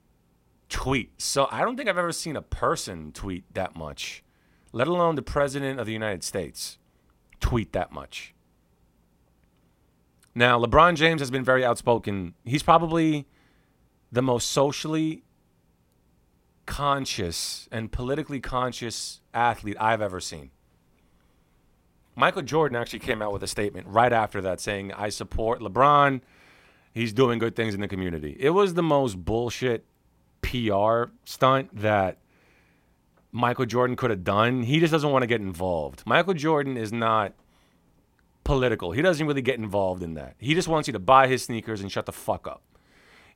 tweet. So I don't think I've ever seen a person tweet that much, let alone the president of the United States tweet that much. Now, LeBron James has been very outspoken. He's probably the most socially conscious and politically conscious athlete I've ever seen. Michael Jordan actually came out with a statement right after that saying, I support LeBron. He's doing good things in the community. It was the most bullshit PR stunt that Michael Jordan could have done. He just doesn't want to get involved. Michael Jordan is not political. He doesn't really get involved in that. He just wants you to buy his sneakers and shut the fuck up.